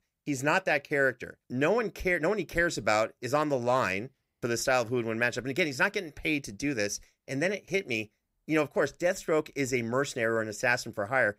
He's not that character. No one care. No one he cares about is on the line for the style of who would win matchup. And again, he's not getting paid to do this. And then it hit me. You know, of course, Deathstroke is a mercenary or an assassin for hire,